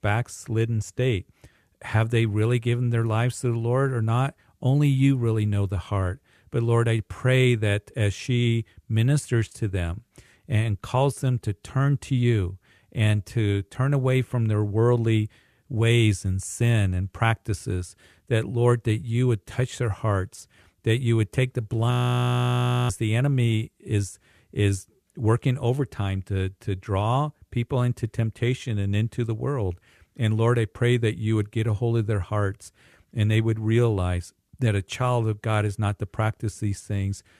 backslidden state have they really given their lives to the lord or not only you really know the heart but lord i pray that as she ministers to them and calls them to turn to you and to turn away from their worldly ways and sin and practices that lord that you would touch their hearts that you would take the blindness because the enemy is is working overtime to to draw people into temptation and into the world and Lord, I pray that you would get a hold of their hearts and they would realize that a child of God is not to practice these things.